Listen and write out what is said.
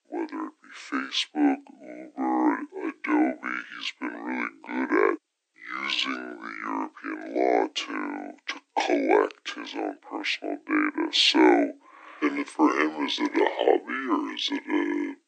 whether it be facebook uber adobe he's been really good at using the european law to to collect his own personal data so and for him is it a hobby or is it a